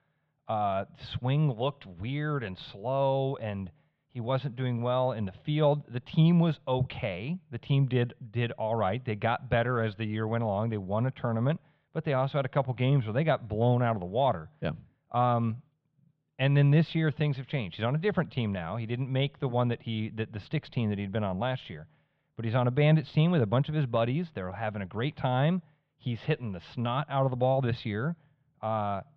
Uh, swing looked weird and slow, and he wasn't doing well in the field. The team was okay. The team did did all right. They got better as the year went along. They won a tournament but they also had a couple games where they got blown out of the water. Yeah. Um, and then this year things have changed. He's on a different team now. He didn't make the one that he the, the sticks team that he'd been on last year. But he's on a bandit team with a bunch of his buddies. They're having a great time. He's hitting the snot out of the ball this year. Uh,